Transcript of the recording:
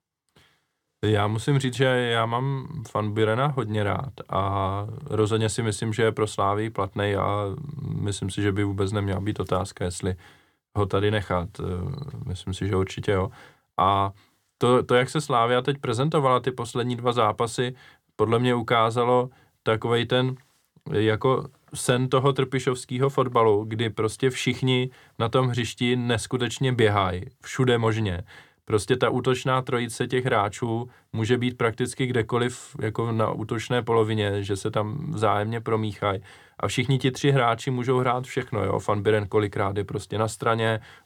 Já musím říct, že já mám fan Birena hodně rád a rozhodně si myslím, že je pro Slávy platný a myslím si, že by vůbec neměla být otázka, jestli ho tady nechat. Myslím si, že určitě jo. A to, to, jak se Slávia teď prezentovala ty poslední dva zápasy, podle mě ukázalo takovej ten jako sen toho trpišovského fotbalu, kdy prostě všichni na tom hřišti neskutečně běhají, všude možně. Prostě ta útočná trojice těch hráčů může být prakticky kdekoliv jako na útočné polovině, že se tam vzájemně promíchají. A všichni ti tři hráči můžou hrát všechno, jo. Fan Biren kolikrát je prostě na straně,